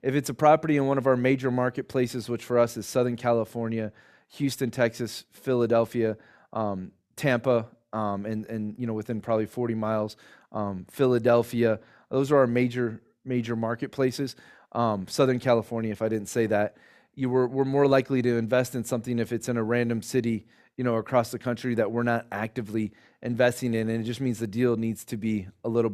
If it's a property in one of our major marketplaces, which for us is Southern California, Houston, Texas, Philadelphia, um, Tampa, um, and, and you know within probably 40 miles, um, Philadelphia, those are our major major marketplaces. Um, Southern California, if I didn't say that, you were, we're more likely to invest in something if it's in a random city, you know, across the country that we're not actively investing in, and it just means the deal needs to be a little